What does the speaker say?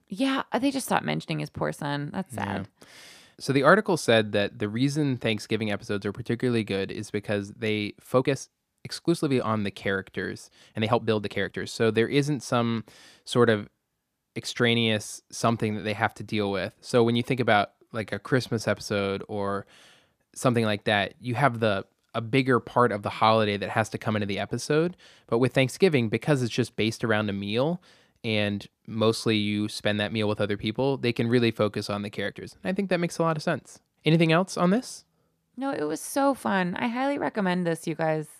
yeah, they just stopped mentioning his poor son. That's sad. Yeah. So the article said that the reason Thanksgiving episodes are particularly good is because they focus exclusively on the characters and they help build the characters. So there isn't some sort of extraneous something that they have to deal with. So when you think about like a Christmas episode or something like that, you have the a bigger part of the holiday that has to come into the episode, but with Thanksgiving because it's just based around a meal, and mostly you spend that meal with other people, they can really focus on the characters. I think that makes a lot of sense. Anything else on this? No, it was so fun. I highly recommend this, you guys,